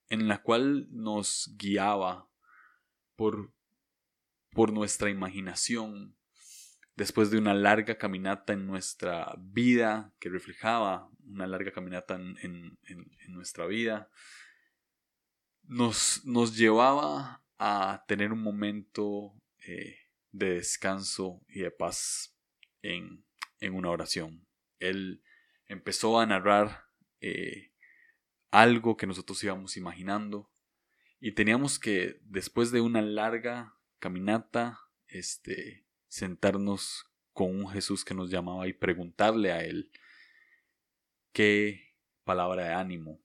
en la cual nos guiaba por por nuestra imaginación después de una larga caminata en nuestra vida que reflejaba una larga caminata en, en, en nuestra vida nos, nos llevaba a tener un momento eh, de descanso y de paz en, en una oración. Él empezó a narrar eh, algo que nosotros íbamos imaginando y teníamos que, después de una larga caminata, este, sentarnos con un Jesús que nos llamaba y preguntarle a Él qué palabra de ánimo